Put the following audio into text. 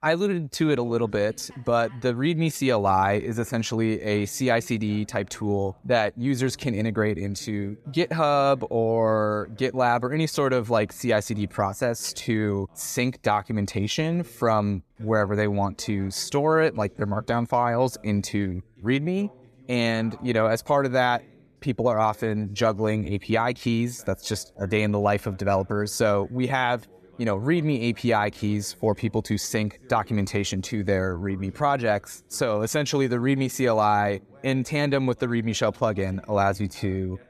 I alluded to it a little bit, but the readme cli is essentially a CI/CD type tool that users can integrate into GitHub or GitLab or any sort of like CI/CD process to sync documentation from wherever they want to store it like their markdown files into readme and, you know, as part of that people are often juggling API keys, that's just a day in the life of developers. So we have you know, README API keys for people to sync documentation to their README projects. So essentially the README CLI in tandem with the README Shell plugin allows you to